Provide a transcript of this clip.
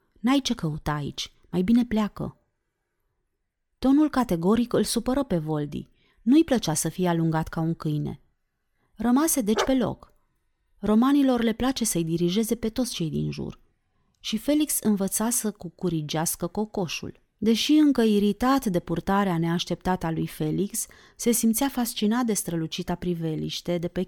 n ce căuta aici, mai bine pleacă. Tonul categoric îl supără pe Voldi. Nu-i plăcea să fie alungat ca un câine. Rămase deci pe loc. Romanilor le place să-i dirigeze pe toți cei din jur și Felix învăța să cucurigească cocoșul. Deși încă iritat de purtarea neașteptată a lui Felix, se simțea fascinat de strălucita priveliște de pe